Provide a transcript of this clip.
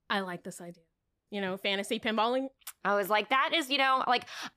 I like this idea. You know, fantasy pinballing. I was like, that is, you know, like,